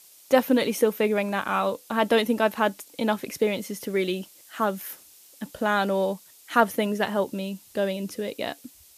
definitely still figuring that out i don't think i've had enough experiences to really have a plan or have things that help me going into it yet.